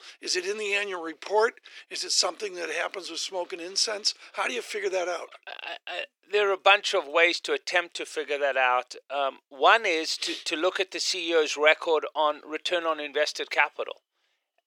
Is it in the annual report? Is it something that happens with smoke and incense? How do you figure that out? I, I, there are a bunch of ways to attempt to figure that out. Um, one is to, to look at the CEO's record on return on invested capital.